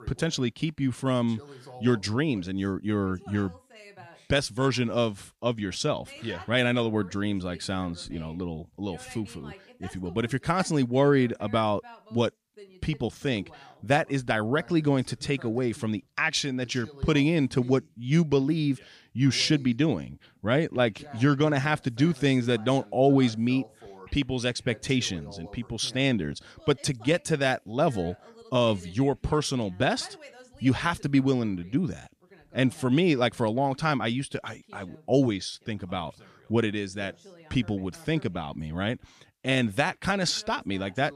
potentially keep you from your dreams and your your your best version of of yourself. Yeah. Right. And I know the word dreams like sounds you know a little a little fufu, if you will. But if you're constantly worried about what people think, that is directly going to take away from the action that you're putting into what you believe you should be doing. Right. Like you're going to have to do things that don't always meet people's expectations and people's standards but to get to that level of your personal best you have to be willing to do that and for me like for a long time i used to i i always think about what it is that people would think about me right and that kind of stopped me like that